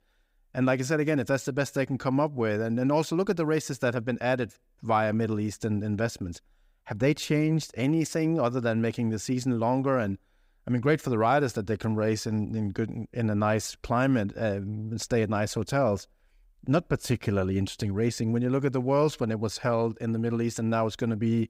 And like I said, again, if that's the best they can come up with, and, and also look at the races that have been added via Middle Eastern investments. Have they changed anything other than making the season longer? And I mean, great for the riders that they can race in, in, good, in a nice climate and stay at nice hotels. Not particularly interesting racing. When you look at the Worlds, when it was held in the Middle East, and now it's going to be